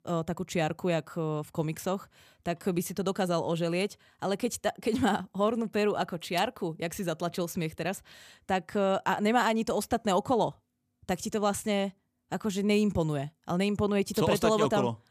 takú čiarku, jak uh, v komiksoch, tak by si to dokázal oželieť. Ale keď, ta, keď má hornú peru ako čiarku, jak si zatlačil smiech teraz, tak uh, a nemá ani to ostatné okolo, tak ti to vlastne, akože, neimponuje. Ale neimponuje ti to Co preto, lebo tam... Okolo?